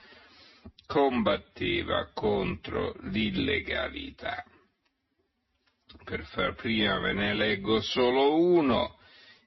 combatteva contro l'illegalità. Per far prima ve ne leggo solo uno